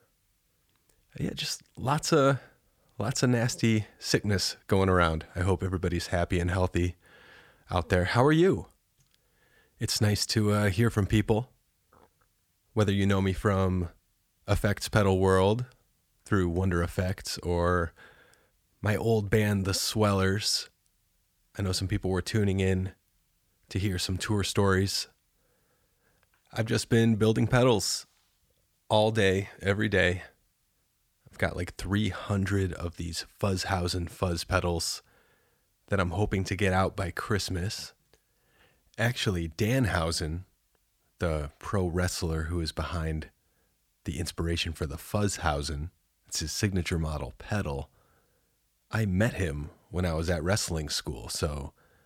Yeah, just lots of Lots of nasty sickness going around. I hope everybody's happy and healthy out there. How are you? It's nice to uh, hear from people. Whether you know me from Effects Pedal World through Wonder Effects or my old band, The Swellers, I know some people were tuning in to hear some tour stories. I've just been building pedals all day, every day. Got like 300 of these Fuzzhausen fuzz pedals that I'm hoping to get out by Christmas. Actually, Danhausen, the pro wrestler who is behind the inspiration for the Fuzzhausen, it's his signature model pedal. I met him when I was at wrestling school, so